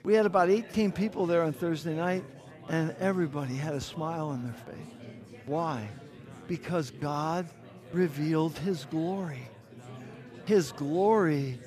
we had about eighteen people there on thursday night. And everybody had a smile on their face. Why? Because God revealed His glory. His glory